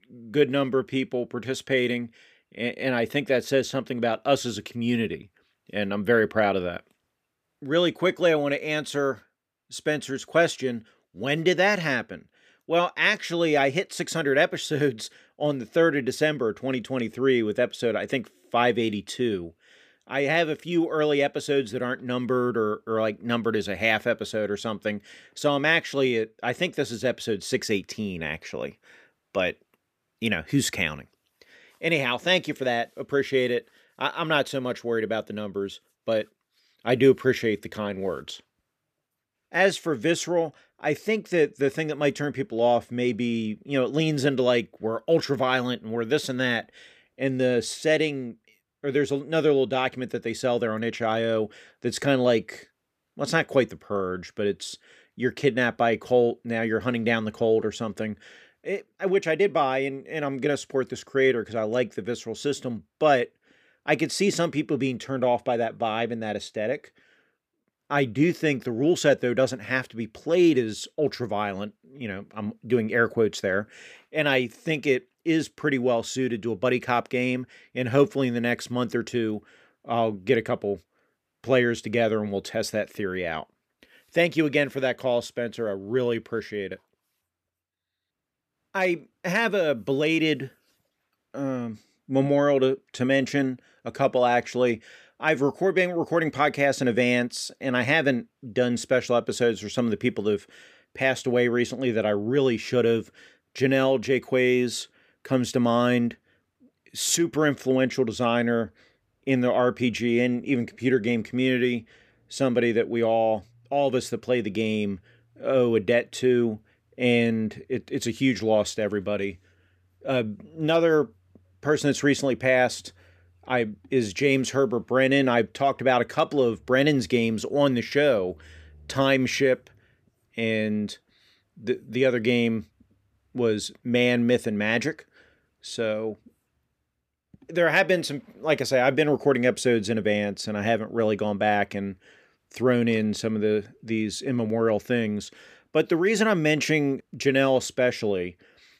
good number of people participating. And I think that says something about us as a community. And I'm very proud of that. Really quickly, I want to answer Spencer's question When did that happen? Well, actually, I hit 600 episodes on the 3rd of December, 2023, with episode, I think, 582 i have a few early episodes that aren't numbered or, or like numbered as a half episode or something so i'm actually at, i think this is episode 618 actually but you know who's counting anyhow thank you for that appreciate it I, i'm not so much worried about the numbers but i do appreciate the kind words as for visceral i think that the thing that might turn people off maybe you know it leans into like we're ultra violent and we're this and that and the setting or there's another little document that they sell there on hio that's kind of like well it's not quite the purge but it's you're kidnapped by a cult now you're hunting down the cult or something it, which i did buy and, and i'm going to support this creator because i like the visceral system but i could see some people being turned off by that vibe and that aesthetic i do think the rule set though doesn't have to be played as ultra violent you know i'm doing air quotes there and i think it is pretty well suited to a buddy cop game. And hopefully, in the next month or two, I'll get a couple players together and we'll test that theory out. Thank you again for that call, Spencer. I really appreciate it. I have a belated uh, memorial to, to mention, a couple actually. I've record- been recording podcasts in advance and I haven't done special episodes for some of the people that have passed away recently that I really should have. Janelle, J Quays, Comes to mind, super influential designer in the RPG and even computer game community. Somebody that we all, all of us that play the game, owe a debt to. And it, it's a huge loss to everybody. Uh, another person that's recently passed, I is James Herbert Brennan. I've talked about a couple of Brennan's games on the show, Time Ship, and the, the other game was Man, Myth, and Magic so there have been some, like i say, i've been recording episodes in advance and i haven't really gone back and thrown in some of the, these immemorial things. but the reason i'm mentioning janelle especially